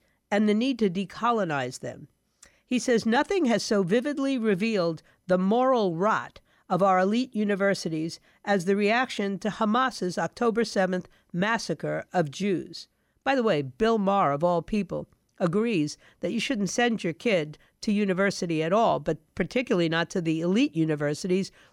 and the need to decolonize them. He says nothing has so vividly revealed the moral rot of our elite universities as the reaction to Hamas's October seventh Massacre of Jews. By the way, Bill Maher, of all people, agrees that you shouldn't send your kid to university at all, but particularly not to the elite universities